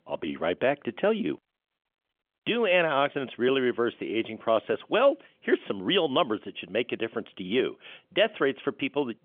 I'll be right back to tell you. Do antioxidants really reverse the aging process? Well, here's some real numbers that should make a difference to you. Death rates for people that